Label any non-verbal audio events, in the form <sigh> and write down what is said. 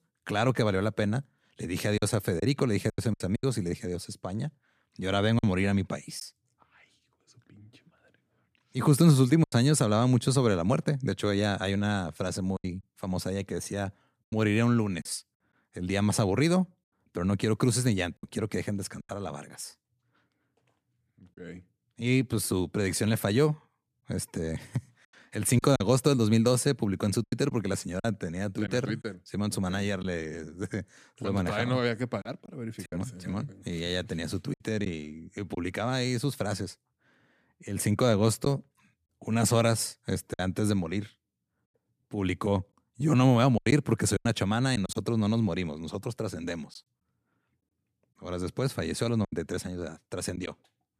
claro que valió la pena. Le dije adiós a Federico, le dije adiós a mis amigos y le dije adiós a España. Y ahora vengo a morir a mi país. Y justo en sus últimos años hablaba mucho sobre la muerte. De hecho, ella hay una frase muy famosa ella, que decía: Moriré un lunes, el día más aburrido pero no quiero cruces ni llanto quiero que dejen descansar a la vargas okay. y pues su predicción le falló este, el 5 de agosto del 2012 publicó en su Twitter porque la señora tenía Twitter, Twitter? Simón su manager le fue bueno, <laughs> no había que pagar para verificar Simon, Simon. y ella tenía su Twitter y, y publicaba ahí sus frases y el 5 de agosto unas horas este, antes de morir publicó yo no me voy a morir porque soy una chamana y nosotros no nos morimos nosotros trascendemos Horas después falleció a los 93 años. O sea, trascendió.